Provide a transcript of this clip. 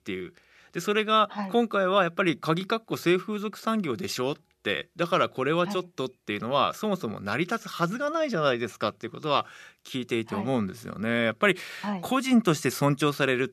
ていうでそれが今回はやっぱりカギカッコ性風俗産業でしょだからこれはちょっとっていうのはそもそも成り立つはずがないじゃないですかっていうことは聞いていてて思うんですよね、はい、やっぱり個人として尊重される